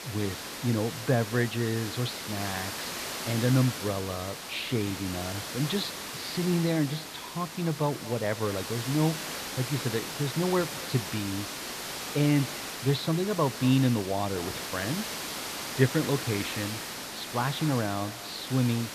With you know beverages or snacks and an umbrella shading us and just sitting there and just talking about whatever like there's no like you said there there's nowhere to be and there's something about being in the water with friends different location splashing around swimming